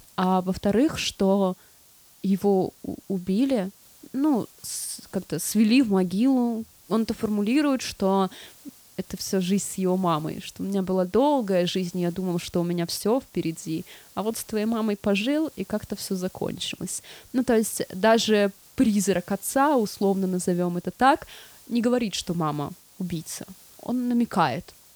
А во-вторых, что его у- убили, ну, как-то свели в могилу, он-то формулирует, что это все жизнь с его мамой, что у меня была долгая жизнь, и я думал, что у меня все впереди, а вот с твоей мамой пожил, и как-то все закончилось. Ну, то есть даже призрак отца, условно, назовем это так, не говорит, что мама убийца. Он намекает,